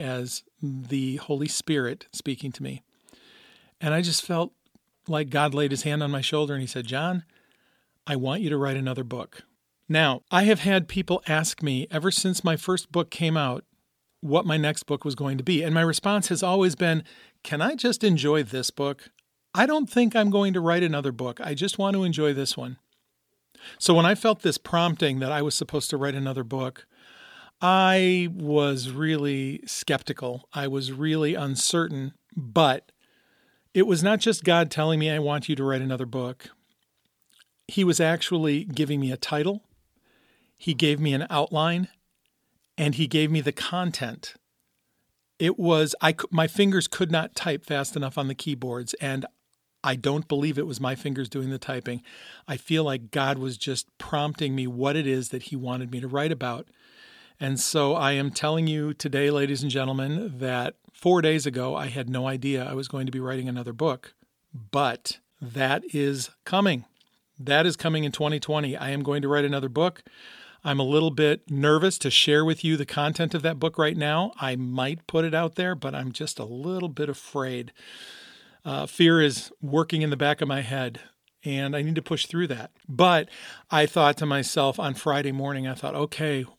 as the Holy Spirit speaking to me. And I just felt like God laid his hand on my shoulder and he said, John, I want you to write another book. Now, I have had people ask me ever since my first book came out. What my next book was going to be. And my response has always been Can I just enjoy this book? I don't think I'm going to write another book. I just want to enjoy this one. So when I felt this prompting that I was supposed to write another book, I was really skeptical. I was really uncertain. But it was not just God telling me, I want you to write another book. He was actually giving me a title, He gave me an outline and he gave me the content it was i my fingers could not type fast enough on the keyboards and i don't believe it was my fingers doing the typing i feel like god was just prompting me what it is that he wanted me to write about and so i am telling you today ladies and gentlemen that 4 days ago i had no idea i was going to be writing another book but that is coming that is coming in 2020 i am going to write another book I'm a little bit nervous to share with you the content of that book right now. I might put it out there, but I'm just a little bit afraid. Uh, fear is working in the back of my head, and I need to push through that. But I thought to myself on Friday morning, I thought, okay,